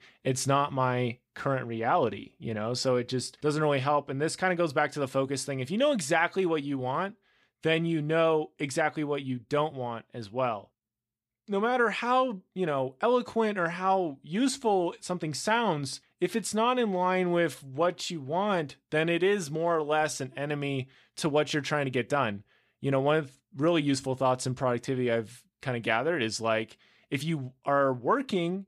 it's not my current reality you know so it just doesn't really help and this kind of goes back to the focus thing if you know exactly what you want then you know exactly what you don't want as well no matter how you know eloquent or how useful something sounds if it's not in line with what you want then it is more or less an enemy to what you're trying to get done you know one of the really useful thoughts in productivity i've kind of gathered is like if you are working